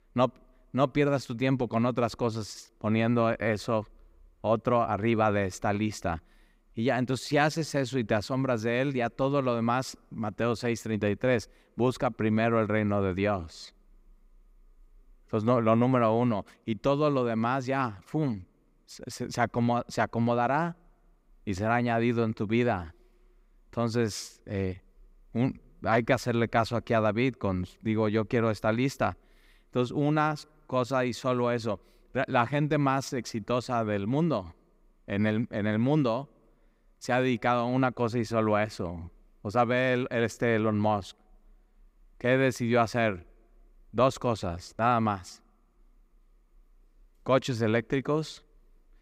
No no pierdas tu tiempo con otras cosas poniendo eso otro arriba de esta lista. Y ya, entonces si haces eso y te asombras de él, ya todo lo demás, Mateo 6.33, busca primero el reino de Dios. Entonces, no, lo número uno. Y todo lo demás ya, ¡fum! Se, se acomodará y será añadido en tu vida. Entonces, eh, un, hay que hacerle caso aquí a David, con, digo, yo quiero esta lista. Entonces, una cosa y solo eso. La gente más exitosa del mundo, en el, en el mundo se ha dedicado a una cosa y solo a eso. O sea, ve el, el este Elon Musk que decidió hacer dos cosas, nada más. Coches eléctricos